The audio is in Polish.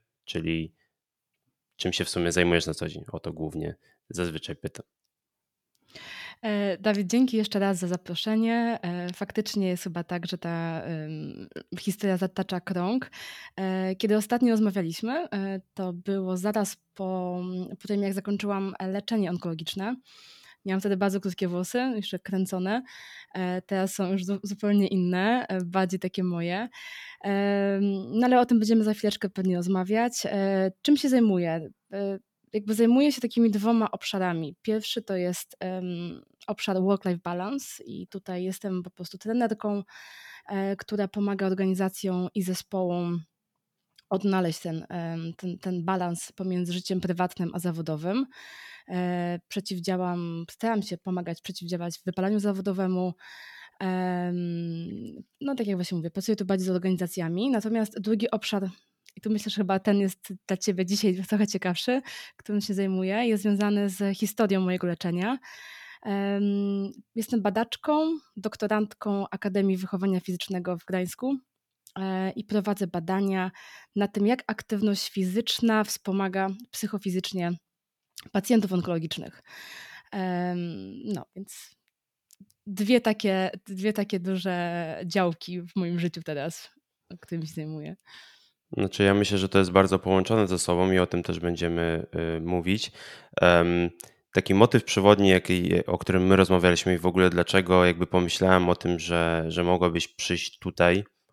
czyli czym się w sumie zajmujesz na co dzień. O to głównie zazwyczaj pytam. Dawid, dzięki jeszcze raz za zaproszenie. Faktycznie jest chyba tak, że ta historia zatacza krąg. Kiedy ostatnio rozmawialiśmy, to było zaraz po, po tym, jak zakończyłam leczenie onkologiczne. Miałam wtedy bardzo krótkie włosy, jeszcze kręcone. Teraz są już zupełnie inne, bardziej takie moje. No ale o tym będziemy za chwileczkę pewnie rozmawiać. Czym się zajmuję? Jakby zajmuję się takimi dwoma obszarami. Pierwszy to jest um, obszar work-life balance i tutaj jestem po prostu trenerką, e, która pomaga organizacjom i zespołom odnaleźć ten, e, ten, ten balans pomiędzy życiem prywatnym a zawodowym. E, przeciwdziałam, Staram się pomagać, przeciwdziałać w wypalaniu zawodowemu. E, no, tak jak właśnie mówię, pracuję tu bardziej z organizacjami. Natomiast drugi obszar. I tu myślę, że chyba ten jest dla Ciebie dzisiaj trochę ciekawszy, którym się zajmuję. Jest związany z historią mojego leczenia. Jestem badaczką, doktorantką Akademii Wychowania Fizycznego w Gdańsku i prowadzę badania na tym, jak aktywność fizyczna wspomaga psychofizycznie pacjentów onkologicznych. No, więc dwie takie, dwie takie duże działki w moim życiu teraz, o którym się zajmuję. Znaczy, ja myślę, że to jest bardzo połączone ze sobą i o tym też będziemy y, mówić. Um, taki motyw przewodni, jaki, o którym my rozmawialiśmy, i w ogóle dlaczego, jakby pomyślałem o tym, że, że mogłabyś przyjść tutaj,